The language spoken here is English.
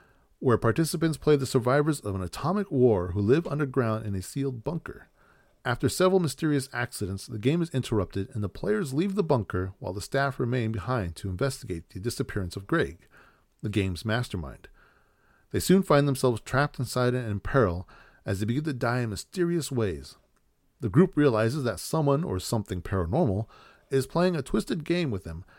where participants play the survivors of an atomic war who live underground in a sealed bunker. After several mysterious accidents, the game is interrupted and the players leave the bunker while the staff remain behind to investigate the disappearance of Greg, the game's mastermind. They soon find themselves trapped inside and in peril as they begin to die in mysterious ways. The group realizes that someone, or something paranormal, is playing a twisted game with them,